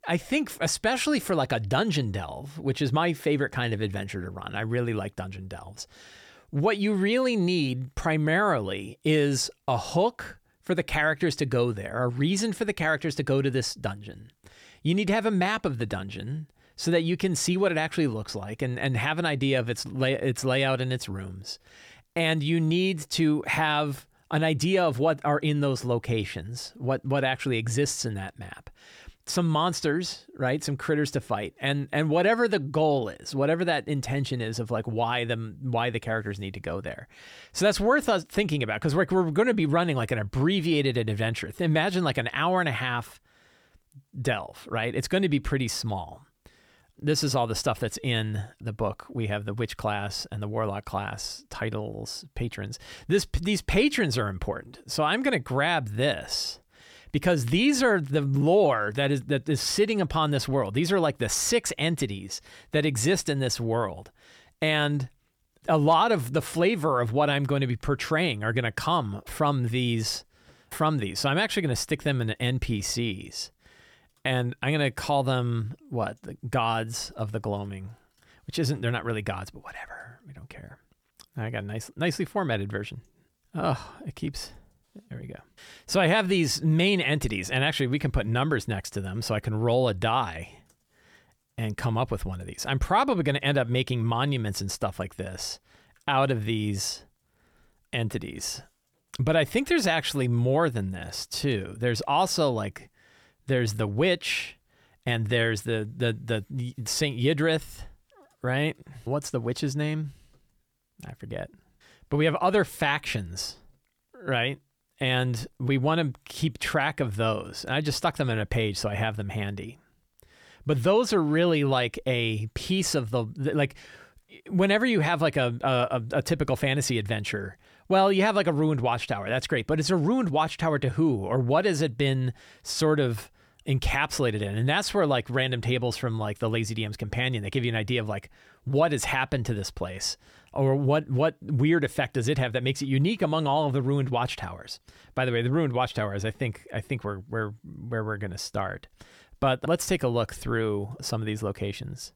I think, especially for like a dungeon delve, which is my favorite kind of adventure to run, I really like dungeon delves. What you really need primarily is a hook for the characters to go there, a reason for the characters to go to this dungeon. You need to have a map of the dungeon so that you can see what it actually looks like and, and have an idea of its lay, its layout and its rooms. And you need to have an idea of what are in those locations, what what actually exists in that map some monsters right some critters to fight and and whatever the goal is whatever that intention is of like why the why the characters need to go there so that's worth us thinking about because we're, we're going to be running like an abbreviated adventure imagine like an hour and a half delve right it's going to be pretty small this is all the stuff that's in the book we have the witch class and the warlock class titles patrons this, p- these patrons are important so i'm going to grab this because these are the lore that is that is sitting upon this world. These are like the six entities that exist in this world. And a lot of the flavor of what I'm going to be portraying are going to come from these from these. So I'm actually going to stick them in the NPCs. And I'm going to call them what? the gods of the gloaming. Which isn't they're not really gods, but whatever. We don't care. I got a nice nicely formatted version. Oh, it keeps there we go. So I have these main entities, and actually we can put numbers next to them, so I can roll a die and come up with one of these. I'm probably going to end up making monuments and stuff like this out of these entities. But I think there's actually more than this too. There's also like, there's the witch, and there's the the the Saint Yidrith, right? What's the witch's name? I forget. But we have other factions, right? And we want to keep track of those. And I just stuck them in a page so I have them handy. But those are really like a piece of the, like whenever you have like a a, a typical fantasy adventure, well, you have like a ruined watchtower. That's great. But is a ruined watchtower to who? Or what has it been sort of, encapsulated in. And that's where like random tables from like the Lazy DM's companion that give you an idea of like what has happened to this place or what what weird effect does it have that makes it unique among all of the ruined watchtowers. By the way, the ruined watchtowers, I think I think we're we're where we're going to start. But let's take a look through some of these locations.